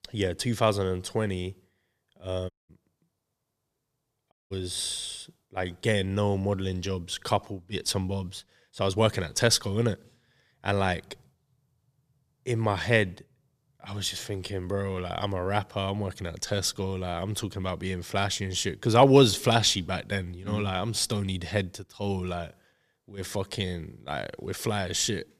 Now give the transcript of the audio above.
yeah 2020 um was like getting no modeling jobs couple bits and bobs so i was working at tesco in it and like in my head I was just thinking, bro, like, I'm a rapper. I'm working at a Tesco. Like, I'm talking about being flashy and shit. Cause I was flashy back then, you know, mm. like, I'm stonied head to toe. Like, we're fucking, like, we're fly as shit.